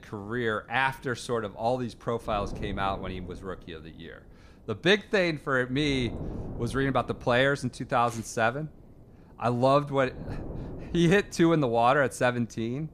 career after sort of all these profiles came out when he was rookie of the year the big thing for me was reading about the players in 2007 i loved what he hit two in the water at 17